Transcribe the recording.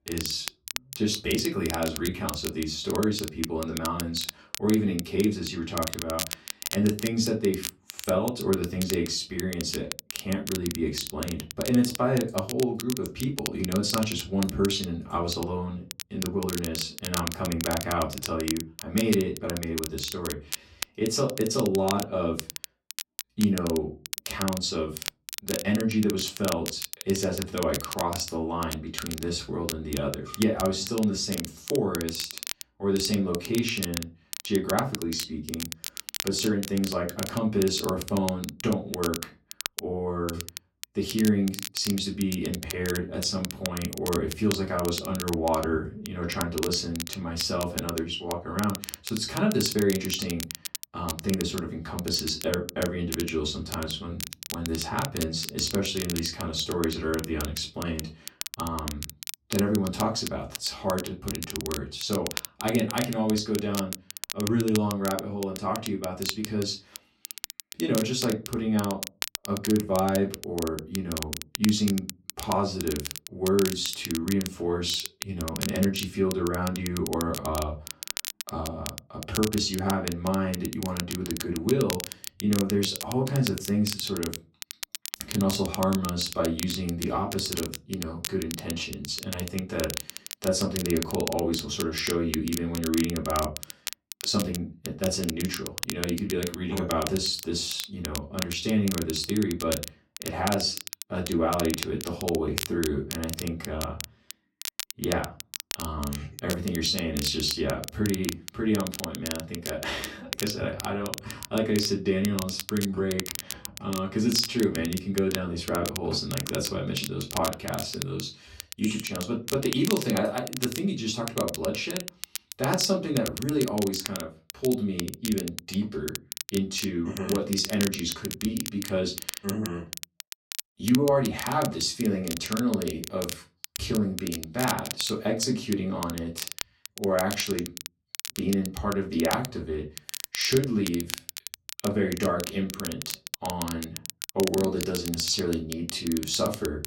is just basically has recounts of these stories of people in the mountains or even in caves, as you were talking about, and the things that they felt or the things they experienced that can't really be explained. But and it's by a whole group of people. You know, it's not just one person. I was alone in the wilderness and I'm coming back out to tell you I made it, but I made it with this story it's a it's a lot of you know counts of the energy that was felt is as if though I crossed the line between this world and the other. Yeah, I was still in the same forest or the same location geographically speaking, but certain things like a compass or a phone don't work, or the hearing seems to be impaired at some point or it feels like I was underwater, you know, trying to listen to myself and others walk around. So it's kind of this very interesting um thing that sort of encompasses er- every individual sometimes when when this happens especially in these kind of stories that are of the unexplained um that everyone talks about that's hard to put into words so again i can always go down a really long rabbit hole and talk to you about this because you know just like putting out a good vibe or you know using positive words to reinforce you know an energy field around you or a uh, uh, a purpose you have in mind that you want to do with a good will you know there's all kinds of things that sort of can also harm us by using the opposite of you know good intentions and i think that that's something that the occult always will sort of show you even when you're reading about something that's in neutral you know you could be like reading oh. about this this you know understanding or this theory but it has a duality to it the whole way through and i think uh, yeah um, everything you're saying is just yeah, pretty pretty on point, man. I think, I, like I said, I, I don't like I said Daniel on Spring Break, because uh, it's true, man. You can go down these rabbit holes, and like that's why I mentioned those podcasts and those YouTube channels. But but the evil thing, I, I the thing you just talked about, bloodshed, that's something that really always kind of pulled me even deeper into mm-hmm. what these energies could be, because mm-hmm. you already have this feeling internally of. Killing being bad, so executing on it, or actually being in part of the act of it, should leave a very dark imprint on a world that doesn't necessarily need to suffer